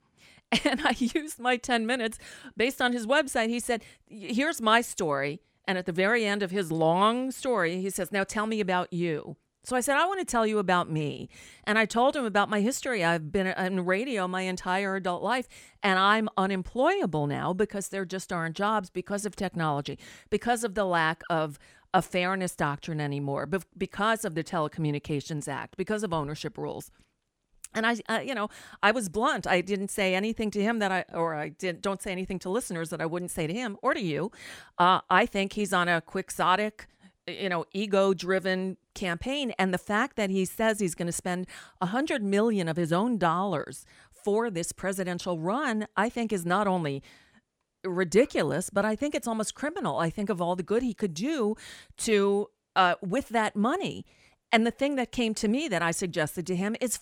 and i used my 10 minutes based on his website he said here's my story and at the very end of his long story he says now tell me about you so i said i want to tell you about me and i told him about my history i've been in radio my entire adult life and i'm unemployable now because there just aren't jobs because of technology because of the lack of a fairness doctrine anymore because of the telecommunications act because of ownership rules and I, uh, you know, I was blunt. I didn't say anything to him that I, or I didn't don't say anything to listeners that I wouldn't say to him or to you. Uh, I think he's on a quixotic, you know, ego-driven campaign. And the fact that he says he's going to spend a hundred million of his own dollars for this presidential run, I think, is not only ridiculous, but I think it's almost criminal. I think of all the good he could do to, uh, with that money. And the thing that came to me that I suggested to him is